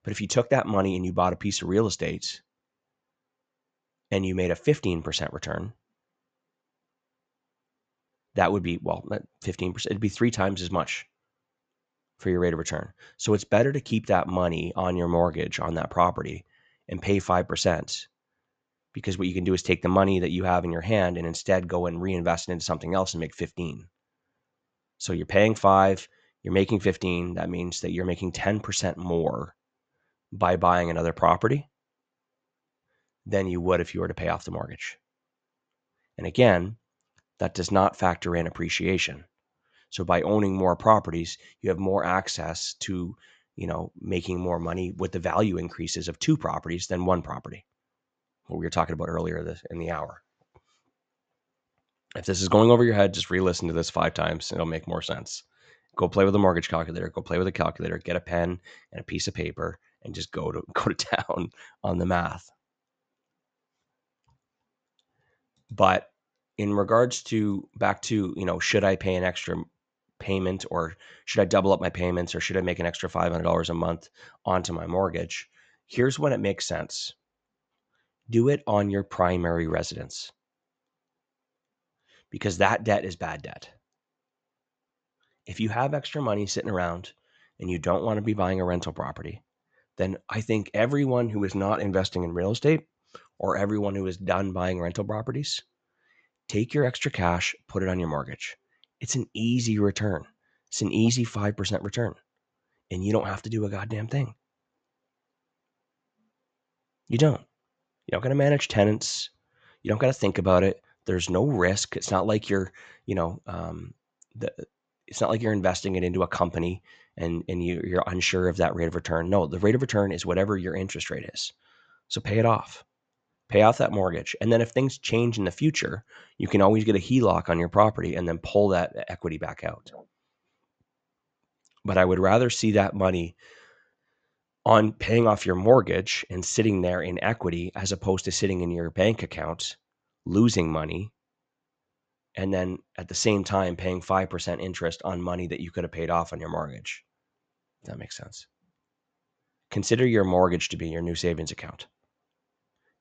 but if you took that money and you bought a piece of real estate and you made a 15% return that would be well 15% it'd be three times as much for your rate of return so it's better to keep that money on your mortgage on that property and pay 5% because what you can do is take the money that you have in your hand and instead go and reinvest it into something else and make 15 so you're paying five, you're making 15. That means that you're making 10% more by buying another property than you would if you were to pay off the mortgage. And again, that does not factor in appreciation. So by owning more properties, you have more access to, you know, making more money with the value increases of two properties than one property. What we were talking about earlier in the hour. If this is going over your head, just re listen to this five times and it'll make more sense. Go play with a mortgage calculator. Go play with a calculator. Get a pen and a piece of paper and just go to, go to town on the math. But in regards to back to, you know, should I pay an extra payment or should I double up my payments or should I make an extra $500 a month onto my mortgage? Here's when it makes sense do it on your primary residence. Because that debt is bad debt. If you have extra money sitting around and you don't want to be buying a rental property, then I think everyone who is not investing in real estate or everyone who is done buying rental properties, take your extra cash, put it on your mortgage. It's an easy return. It's an easy 5% return. And you don't have to do a goddamn thing. You don't. You don't got to manage tenants, you don't got to think about it. There's no risk. it's not like you're you know um, the, it's not like you're investing it into a company and and you, you're unsure of that rate of return. No, the rate of return is whatever your interest rate is. So pay it off. Pay off that mortgage. and then if things change in the future, you can always get a HELOC on your property and then pull that equity back out. But I would rather see that money on paying off your mortgage and sitting there in equity as opposed to sitting in your bank account. Losing money and then at the same time paying 5% interest on money that you could have paid off on your mortgage. If that makes sense. Consider your mortgage to be your new savings account.